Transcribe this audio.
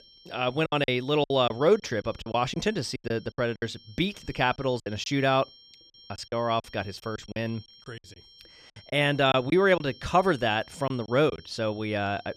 uh, went on a little uh, road trip up to Washington to see the the Predators beat the Capitals in a shootout. Askarov got his first win. Crazy. And uh, we were able to cover that from the road. So we, uh,